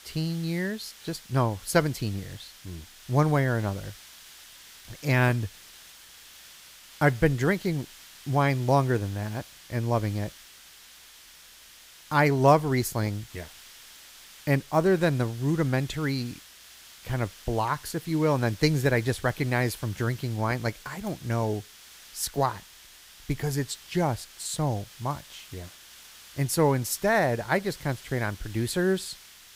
years, just no, 17 years, mm. one way or another. And I've been drinking wine longer than that and loving it. I love Riesling. Yeah. And other than the rudimentary kind of blocks, if you will, and then things that I just recognize from drinking wine, like I don't know squat because it's just so much. Yeah. And so instead, I just concentrate on producers,